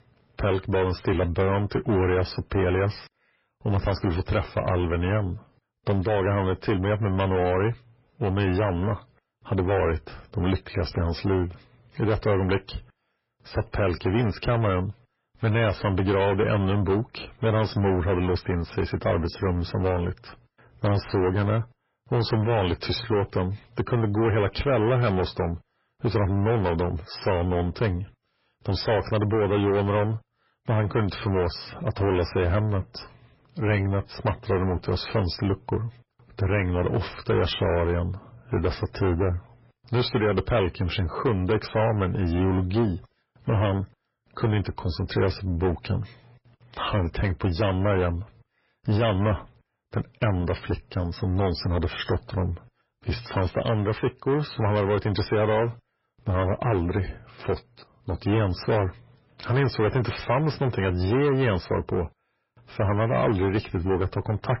Pelk bad en stilla bön till Orias och Pelias om att han skulle få träffa alven igen. De dagar han hade tillbringat med Manuari och med Janna hade varit de lyckligaste i hans liv. I detta ögonblick satt Pelk i vindskammaren med näsan begravd i ännu en bok medan hans mor hade låst in sig i sitt arbetsrum som vanligt. När han såg henne var hon som vanligt tystlåten. Det kunde gå hela kvällar hemma hos dem utan att någon av dem sa någonting. De saknade båda Jomeron men han kunde inte förmås att hålla sig hemma. hemmet. Regnet smattrade mot deras fönsterluckor. Det regnade ofta i Asharien i dessa tider. Nu studerade Pelkin för sin sjunde examen i geologi men han kunde inte koncentrera sig på boken. Han hade tänkt på Janna igen. Janna, den enda flickan som någonsin hade förstått honom. Visst fanns det andra flickor som han hade varit intresserad av men han hade aldrig fått något gensvar. Han insåg att det inte fanns någonting att ge gensvar på för han hade aldrig riktigt vågat ta